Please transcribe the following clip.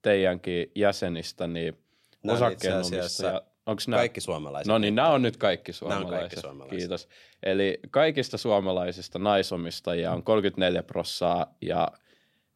teidänkin jäsenistä niin osakkeenomistajia. – Kaikki näin? suomalaiset. – No niin, nämä on nyt kaikki, suomalaiset. Nämä on kaikki suomalaiset. suomalaiset. Kiitos. Eli kaikista suomalaisista naisomistajia on 34 prosssaa ja